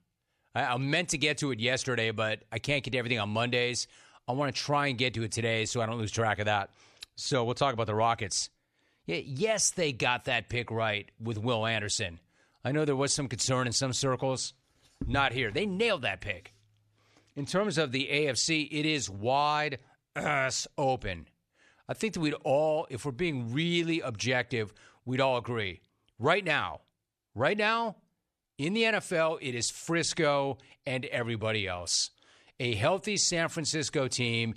I, I meant to get to it yesterday, but I can't get to everything on Mondays. I want to try and get to it today so I don't lose track of that. So we'll talk about the Rockets. Yeah, yes, they got that pick right with Will Anderson. I know there was some concern in some circles. Not here. They nailed that pick. In terms of the AFC, it is wide as open. I think that we'd all, if we're being really objective, we'd all agree. Right now, right now in the NFL, it is Frisco and everybody else. A healthy San Francisco team